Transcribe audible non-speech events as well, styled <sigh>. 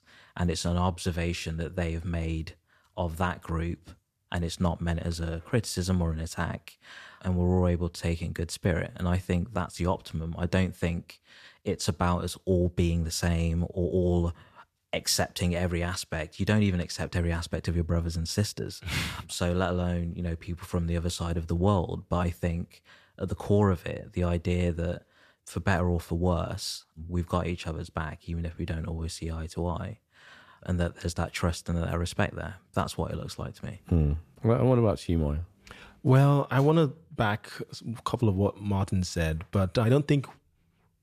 and it's an observation that they have made of that group and it's not meant as a criticism or an attack. And we're all able to take in good spirit. And I think that's the optimum. I don't think it's about us all being the same or all. Accepting every aspect, you don't even accept every aspect of your brothers and sisters, <laughs> so let alone you know people from the other side of the world. But I think at the core of it, the idea that for better or for worse, we've got each other's back, even if we don't always see eye to eye, and that there's that trust and that I respect there that's what it looks like to me. Hmm. Well, what about you, Moy? Well, I want to back a couple of what Martin said, but I don't think.